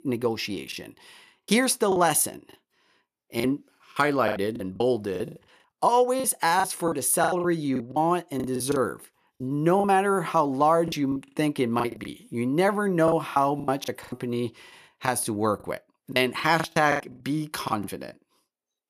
negotiation. Here's the lesson and highlighted and bolded. Always ask for the salary you want and deserve. No matter how large you think it might be, you never know how much a company has to work with. Then hashtag be confident.